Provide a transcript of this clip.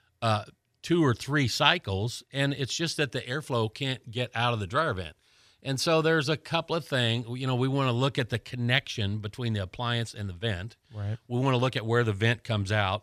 uh, two or three cycles. And it's just that the airflow can't get out of the dryer vent. And so there's a couple of things you know. We want to look at the connection between the appliance and the vent. Right. We want to look at where the vent comes out,